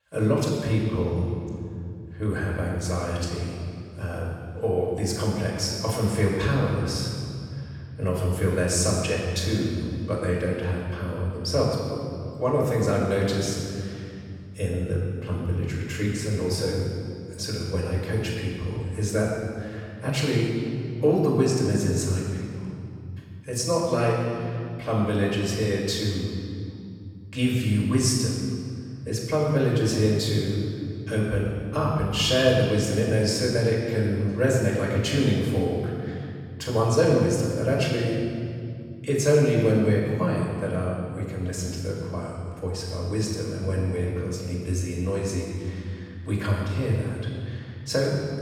a lot of people who have anxiety um, or these complex often feel powerless and often feel they're subject to, but they don't have power themselves. But one of the things I've noticed in the Plum Village retreats, and also sort of when I coach people, is that actually all the wisdom is inside people. It's not like Plum Village is here to give you wisdom, it's Plum Village is here to open up and share the wisdom it knows so that it can resonate like a tuning fork to one's own wisdom. That actually, it's only when we're quiet that our, we can listen to the quiet. Voice of our wisdom. And when we're constantly busy and noisy, we can't hear that. So